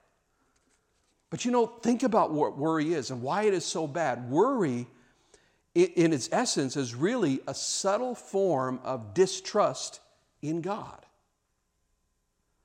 But you know, think about what worry is and why it is so bad. Worry. In its essence, is really a subtle form of distrust in God.